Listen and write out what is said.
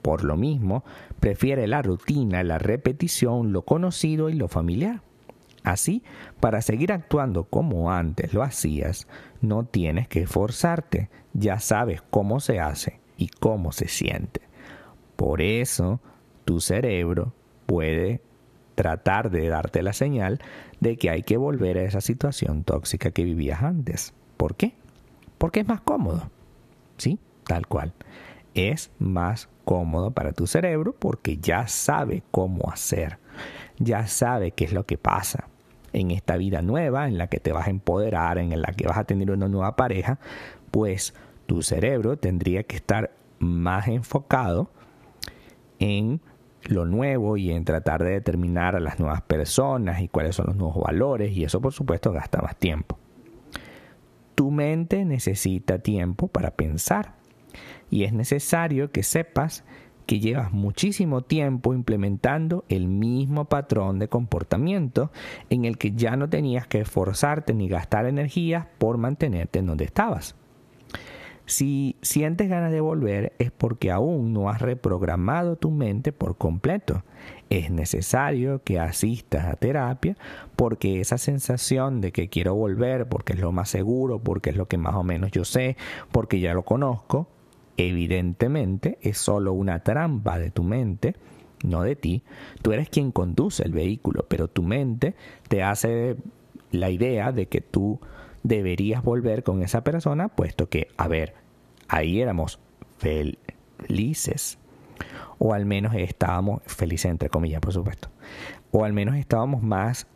Por lo mismo prefiere la rutina, la repetición, lo conocido y lo familiar. Así, para seguir actuando como antes lo hacías, no tienes que forzarte, ya sabes cómo se hace y cómo se siente. Por eso tu cerebro puede tratar de darte la señal de que hay que volver a esa situación tóxica que vivías antes. ¿Por qué? Porque es más cómodo, ¿sí? Tal cual. Es más cómodo para tu cerebro porque ya sabe cómo hacer, ya sabe qué es lo que pasa en esta vida nueva en la que te vas a empoderar en la que vas a tener una nueva pareja pues tu cerebro tendría que estar más enfocado en lo nuevo y en tratar de determinar a las nuevas personas y cuáles son los nuevos valores y eso por supuesto gasta más tiempo tu mente necesita tiempo para pensar y es necesario que sepas que llevas muchísimo tiempo implementando el mismo patrón de comportamiento en el que ya no tenías que esforzarte ni gastar energías por mantenerte en donde estabas. Si sientes ganas de volver es porque aún no has reprogramado tu mente por completo. Es necesario que asistas a terapia porque esa sensación de que quiero volver, porque es lo más seguro, porque es lo que más o menos yo sé, porque ya lo conozco, Evidentemente es solo una trampa de tu mente, no de ti. Tú eres quien conduce el vehículo, pero tu mente te hace la idea de que tú deberías volver con esa persona, puesto que, a ver, ahí éramos felices, o al menos estábamos felices entre comillas, por supuesto, o al menos estábamos más